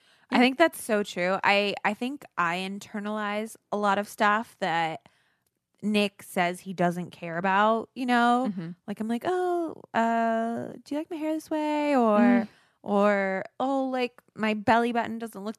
i think that's so true i i think i internalize a lot of stuff that nick says he doesn't care about you know mm-hmm. like i'm like oh uh, do you like my hair this way or mm-hmm. or oh like my belly button doesn't look